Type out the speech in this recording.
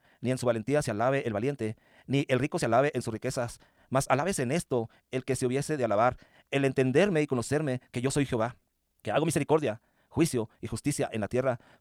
ni en su valentía se alabe el valiente, ni el rico se alabe en sus riquezas, mas alabese en esto el que se hubiese de alabar, el entenderme y conocerme que yo soy Jehová, que hago misericordia, juicio y justicia en la tierra.